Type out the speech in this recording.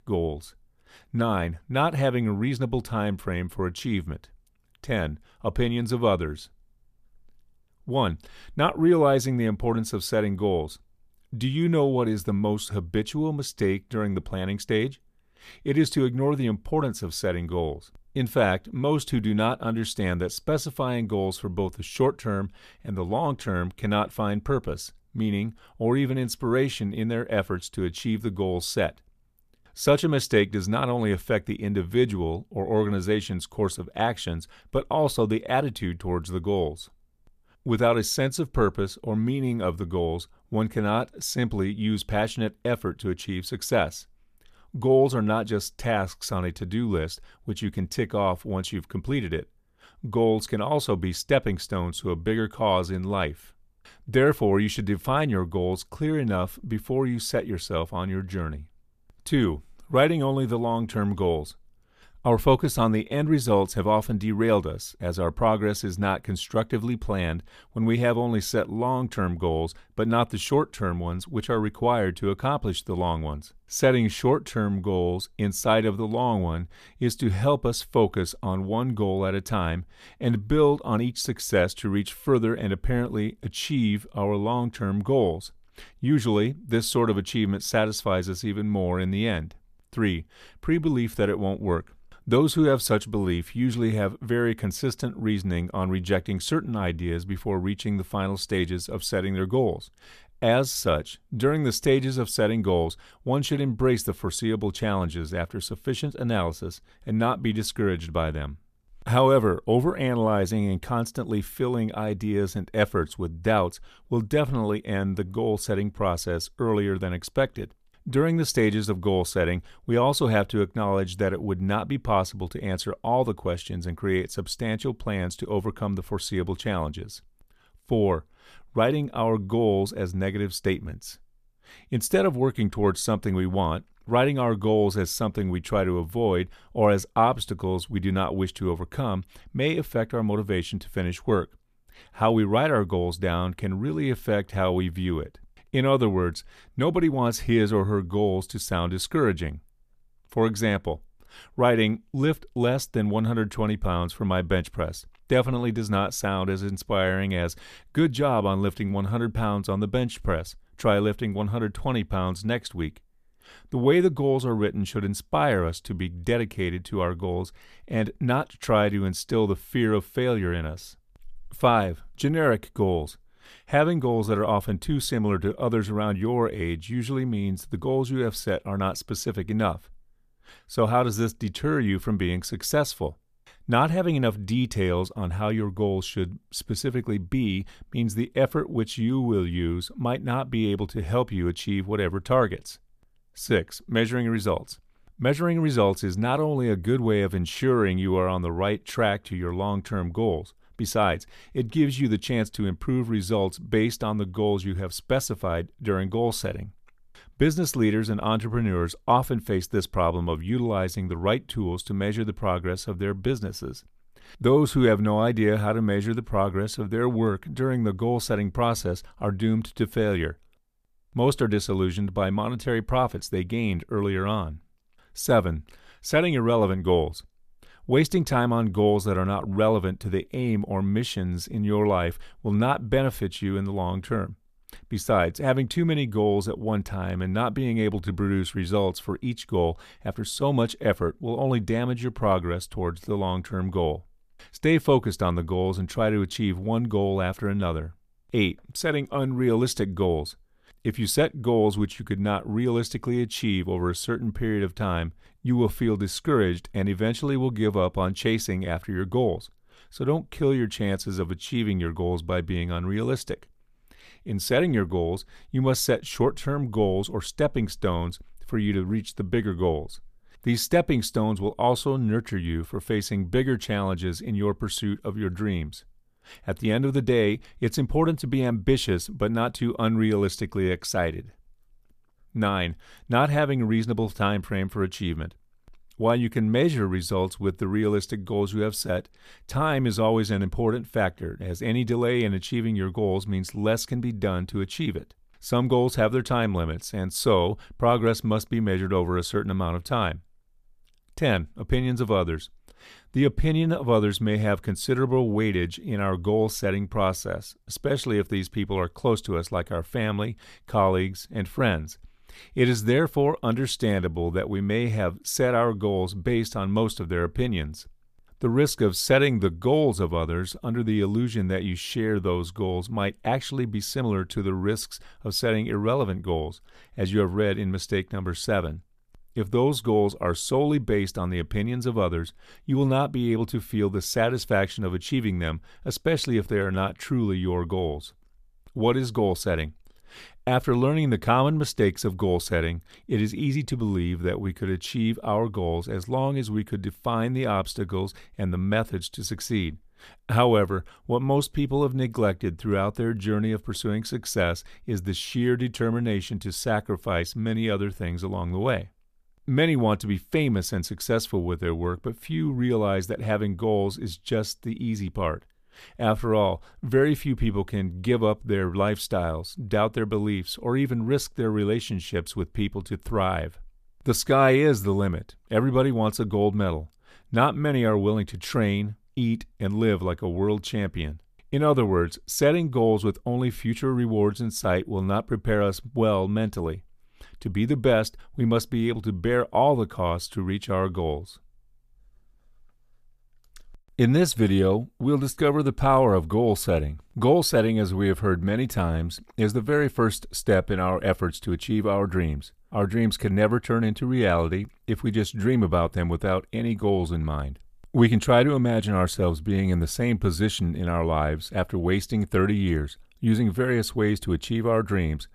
goals. 9. Not having a reasonable time frame for achievement. 10. Opinions of others. 1. Not realizing the importance of setting goals. Do you know what is the most habitual mistake during the planning stage? It is to ignore the importance of setting goals. In fact, most who do not understand that specifying goals for both the short term and the long term cannot find purpose, meaning, or even inspiration in their efforts to achieve the goals set. Such a mistake does not only affect the individual or organization's course of actions, but also the attitude towards the goals. Without a sense of purpose or meaning of the goals, one cannot simply use passionate effort to achieve success. Goals are not just tasks on a to do list which you can tick off once you have completed it. Goals can also be stepping stones to a bigger cause in life. Therefore, you should define your goals clear enough before you set yourself on your journey. Two, writing only the long term goals. Our focus on the end results have often derailed us as our progress is not constructively planned when we have only set long-term goals but not the short-term ones which are required to accomplish the long ones. Setting short-term goals inside of the long one is to help us focus on one goal at a time and build on each success to reach further and apparently achieve our long-term goals. Usually, this sort of achievement satisfies us even more in the end three prebelief that it won't work. Those who have such belief usually have very consistent reasoning on rejecting certain ideas before reaching the final stages of setting their goals. As such, during the stages of setting goals, one should embrace the foreseeable challenges after sufficient analysis and not be discouraged by them. However, overanalyzing and constantly filling ideas and efforts with doubts will definitely end the goal setting process earlier than expected. During the stages of goal setting, we also have to acknowledge that it would not be possible to answer all the questions and create substantial plans to overcome the foreseeable challenges. 4. Writing our goals as negative statements. Instead of working towards something we want, writing our goals as something we try to avoid or as obstacles we do not wish to overcome may affect our motivation to finish work. How we write our goals down can really affect how we view it. In other words, nobody wants his or her goals to sound discouraging. For example, writing, lift less than 120 pounds for my bench press, definitely does not sound as inspiring as, good job on lifting 100 pounds on the bench press, try lifting 120 pounds next week. The way the goals are written should inspire us to be dedicated to our goals and not try to instill the fear of failure in us. 5. Generic goals. Having goals that are often too similar to others around your age usually means the goals you have set are not specific enough. So how does this deter you from being successful? Not having enough details on how your goals should specifically be means the effort which you will use might not be able to help you achieve whatever targets. 6. Measuring results. Measuring results is not only a good way of ensuring you are on the right track to your long term goals, Besides, it gives you the chance to improve results based on the goals you have specified during goal setting. Business leaders and entrepreneurs often face this problem of utilizing the right tools to measure the progress of their businesses. Those who have no idea how to measure the progress of their work during the goal setting process are doomed to failure. Most are disillusioned by monetary profits they gained earlier on. 7. Setting Irrelevant Goals Wasting time on goals that are not relevant to the aim or missions in your life will not benefit you in the long term. Besides, having too many goals at one time and not being able to produce results for each goal after so much effort will only damage your progress towards the long term goal. Stay focused on the goals and try to achieve one goal after another. 8. Setting unrealistic goals. If you set goals which you could not realistically achieve over a certain period of time, you will feel discouraged and eventually will give up on chasing after your goals. So, don't kill your chances of achieving your goals by being unrealistic. In setting your goals, you must set short term goals or stepping stones for you to reach the bigger goals. These stepping stones will also nurture you for facing bigger challenges in your pursuit of your dreams. At the end of the day, it's important to be ambitious but not too unrealistically excited. 9. Not having a reasonable time frame for achievement While you can measure results with the realistic goals you have set, time is always an important factor as any delay in achieving your goals means less can be done to achieve it. Some goals have their time limits and so progress must be measured over a certain amount of time. 10. Opinions of others The opinion of others may have considerable weightage in our goal-setting process, especially if these people are close to us like our family, colleagues, and friends. It is therefore understandable that we may have set our goals based on most of their opinions. The risk of setting the goals of others under the illusion that you share those goals might actually be similar to the risks of setting irrelevant goals, as you have read in mistake number seven. If those goals are solely based on the opinions of others, you will not be able to feel the satisfaction of achieving them, especially if they are not truly your goals. What is goal setting? After learning the common mistakes of goal setting, it is easy to believe that we could achieve our goals as long as we could define the obstacles and the methods to succeed. However, what most people have neglected throughout their journey of pursuing success is the sheer determination to sacrifice many other things along the way. Many want to be famous and successful with their work, but few realize that having goals is just the easy part after all very few people can give up their lifestyles doubt their beliefs or even risk their relationships with people to thrive the sky is the limit everybody wants a gold medal not many are willing to train eat and live like a world champion in other words setting goals with only future rewards in sight will not prepare us well mentally to be the best we must be able to bear all the costs to reach our goals in this video, we'll discover the power of goal setting. Goal setting, as we have heard many times, is the very first step in our efforts to achieve our dreams. Our dreams can never turn into reality if we just dream about them without any goals in mind. We can try to imagine ourselves being in the same position in our lives after wasting 30 years, using various ways to achieve our dreams,